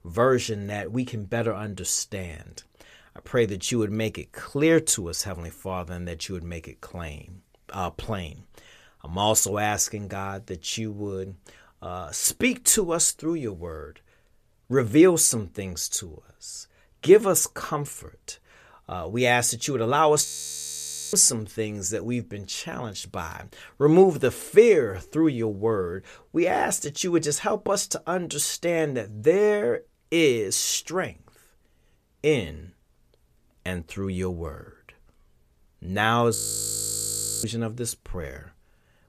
version that we can better understand i pray that you would make it clear to us, heavenly father, and that you would make it plain. Uh, plain. i'm also asking god that you would uh, speak to us through your word, reveal some things to us, give us comfort. Uh, we ask that you would allow us overcome some things that we've been challenged by. remove the fear through your word. we ask that you would just help us to understand that there is strength in and through your word now as conclusion of this prayer